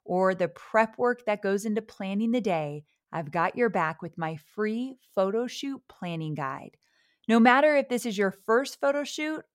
or the prep work that goes into planning the day, I've got your back with my free photo shoot planning guide. No matter if this is your first photo shoot